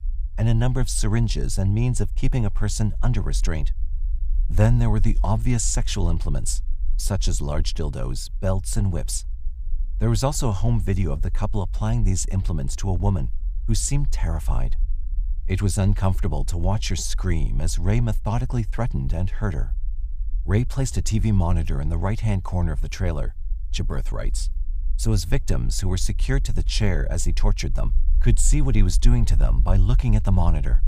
and a number of syringes and means of keeping a person under restraint. Then there were the obvious sexual implements, such as large dildos, belts, and whips. There was also a home video of the couple applying these implements to a woman, who seemed terrified. It was uncomfortable to watch her scream as Ray methodically threatened and hurt her. Ray placed a TV monitor in the right-hand corner of the trailer, Chabert writes. So his victims who were secured to the chair as he tortured them could see what he was doing to them by looking at the monitor.